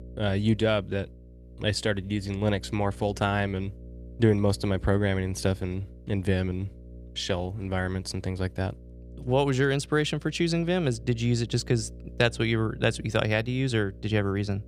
uh, UW, that I started using Linux more full time and doing most of my programming and stuff in, in Vim and shell environments and things like that. What was your inspiration for choosing Vim? Is did you use it just because that's what you were? That's what you thought you had to use, or did you have a reason?